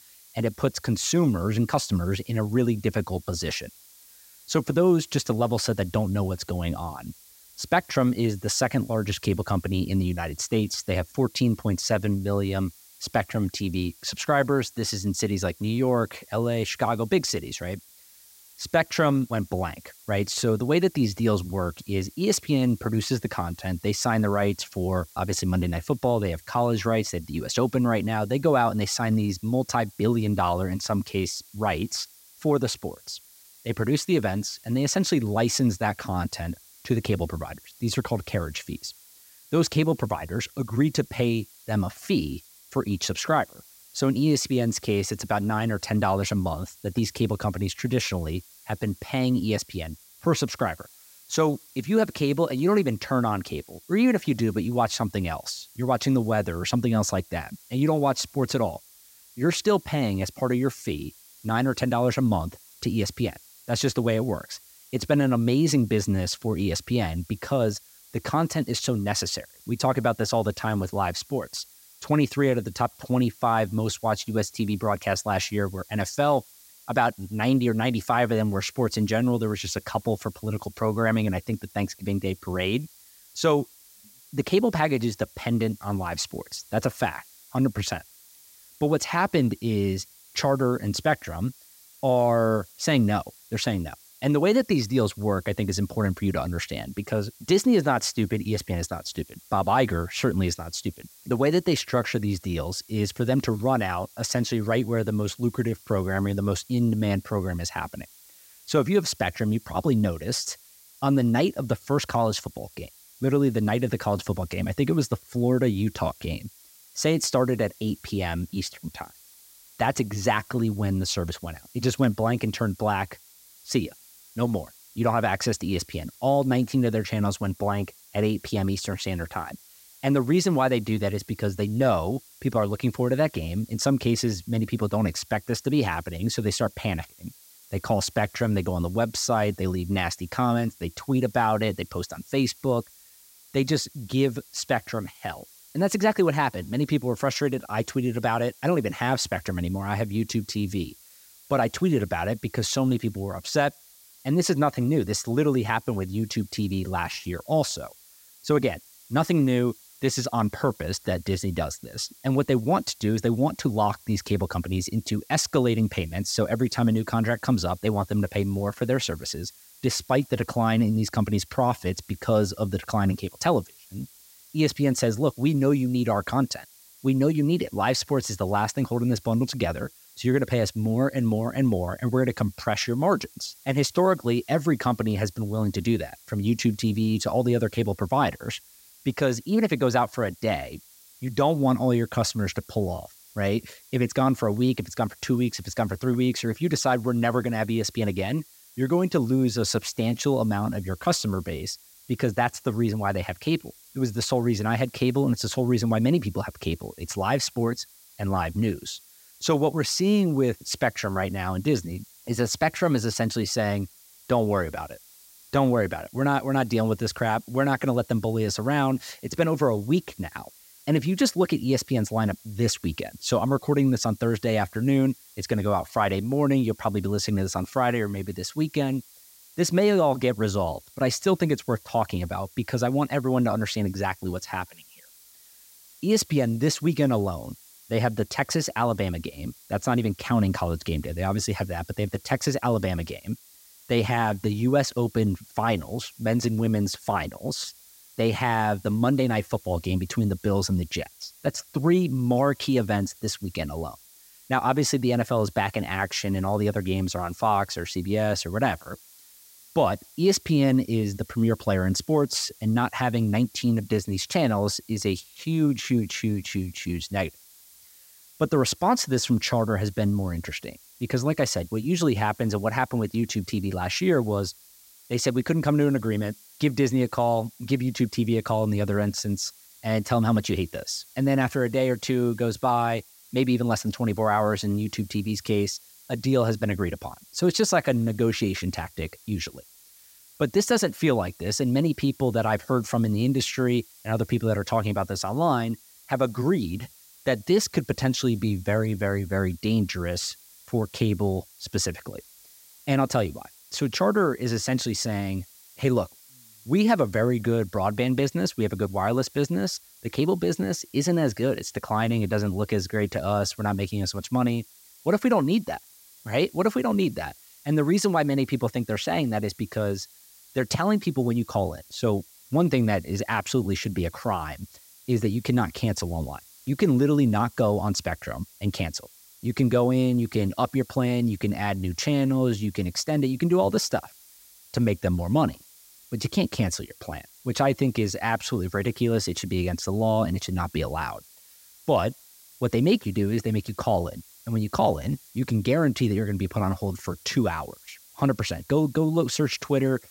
and it puts consumers and customers in a really difficult position so for those just a level set that don't know what's going on spectrum is the second largest cable company in the united states they have 14.7 million spectrum tv subscribers this is in cities like new york la chicago big cities right Spectrum went blank, right? So the way that these deals work is ESPN produces the content. They sign the rights for obviously Monday Night Football. They have college rights. They have the US Open right now. They go out and they sign these multi-billion dollar, in some case, rights for the sports. They produce the events and they essentially license that content to the cable providers. These are called carriage fees. Those cable providers agree to pay them a fee for each subscriber. So in ESPN's case, it's about nine or ten dollars a month that these cable companies traditionally have been paying ESPN per subscriber. So, if you have cable and you don't even turn on cable or even if you do but you watch something else, you're watching the weather or something else like that and you don't watch sports at all. You're still paying as part of your fee 9 or 10 dollars a month to ESPN. That's just the way it works. It's been an amazing business for ESPN because the content is so necessary. We talk about this all the time with live sports. 23 out of the top 25 most watched US TV broadcasts last year were NFL about 90 or 95 of them were sports in general. There was just a couple for political programming and I think the Thanksgiving Day parade. So the cable package is dependent on live sports. That's a fact, 100%. But what's happened is Charter and Spectrum are saying no. They're saying no. And the way that these deals work, I think, is important for you to understand because Disney is not stupid. ESPN is not stupid. Bob Iger certainly is not stupid. The way that they structure these deals is for them to run out essentially right where the most lucrative programming, the most in demand program is happening. So if you have spectrum, you probably noticed on the night of the first college football game, literally the night of the college football game, I think it was the Florida Utah game, say it started at 8 PM Eastern time. That's exactly when the service went out. It just went blank and turned black. See ya. No more. You don't have access to ESPN. All 19 of their channels went blank at 8 p.m. Eastern Standard Time. And the reason why they do that is because they know people are looking forward to that game. In some cases, many people don't expect this to be happening. So they start panicking. They call Spectrum. They go on the website. They leave nasty comments. They tweet about it. They post on Facebook. They just give Spectrum hell. And that's exactly what happened. Many people were frustrated. I tweeted about it. I don't even have Spectrum anymore. I have YouTube TV. But I tweeted about it because so many people were upset. And this is nothing new. This literally happened with YouTube TV last year, also. So, again, nothing new. This is on purpose that Disney does this. And what they want to do is they want to lock these cable companies into escalating payments. So, every time a new contract comes up, they want them to pay more for their services, despite the decline in these companies' profits because of the decline in cable television. ESPN says, look, we know you need our content. We know you need it. Live Sports is the last thing holding this bundle together. So you're going to pay us more and more and more, and we're going to compress your margins. And historically, every company has been willing to do that from YouTube TV to all the other cable providers, because even if it goes out for a day, you don't want all your customers to pull off, right? If it's gone for a week, if it's gone for two weeks, if it's gone for three weeks, or if you decide we're never going to have ESPN again, you're going to lose a substantial amount of your customer base because that's the reason why they have cable. It was the sole reason I had cable and it's the sole reason why many people have cable. It's live sports and live news. So what we're seeing with Spectrum right now in Disney is that Spectrum is essentially saying, Don't worry about it. Don't worry about it. We're not, we're not dealing with this crap. We're not gonna let them bully us around. It's been over a week now. And if you just look at ESPN's lineup this weekend, so I'm recording this on Thursday afternoon. It's gonna go out Friday morning. You'll probably be listening to this on Friday or maybe this weekend this may all get resolved but i still think it's worth talking about because i want everyone to understand exactly what's happening here espn this weekend alone they have the texas alabama game that's not even counting college game day they obviously have that but they have the texas alabama game they have the us open finals men's and women's finals they have the monday night football game between the bills and the jets that's three more key events this weekend alone now obviously the nfl is back in action and all the other games are on fox or cbs or whatever but ESPN is the premier player in sports, and not having 19 of Disney's channels is a huge, huge, huge, huge, huge negative. But the response to this from Charter has been more interesting because, like I said, what usually happens and what happened with YouTube TV last year was they said we couldn't come to an agreement, give Disney a call, give YouTube TV a call in the other instance, and tell them how much you hate this. And then, after a day or two goes by, maybe even less than 24 hours in YouTube TV's case. A deal has been agreed upon. So it's just like a negotiation tactic, usually. But this doesn't feel like this. And many people that I've heard from in the industry and other people that are talking about this online have agreed that this could potentially be very, very, very dangerous for cable specifically. And I'll tell you why. So, Charter is essentially saying, hey, look, we have a very good broadband business, we have a good wireless business. The cable business isn't as good, it's declining, it doesn't look as great to us, we're not making as much money. What if we don't need that? Right? What if we don't need that? And the reason why many people think they're saying that is because they're telling people when you call in. So, one thing that is absolutely should be a crime is that you cannot cancel online. You can literally not go on Spectrum and cancel. You can go in, you can up your plan, you can add new channels, you can extend it, you can do all this stuff to make them more money. But you can't cancel your plan, which I think is absolutely ridiculous. It should be against the law and it should not be allowed. But what they make you do is they make you call in. And when you call in, you can guarantee that you're going to be put on hold for two hours, 100%. Go, go look, search Twitter,